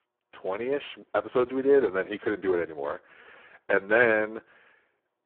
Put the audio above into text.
20ish episodes we did and then he couldn't do it anymore and then